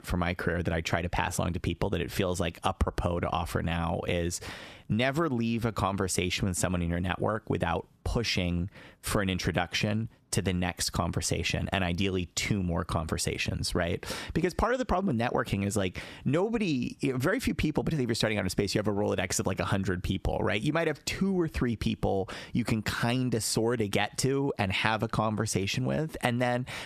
for my career that I try to pass along to people that it feels like apropos to offer now is never leave a conversation with someone in your network without pushing for an introduction to the next conversation and ideally two more conversations right because part of the problem with networking is like nobody very few people particularly if you're starting out in space you have a rolodex of like a hundred people right you might have two or three people you can kind of sort of get to and have a conversation with and then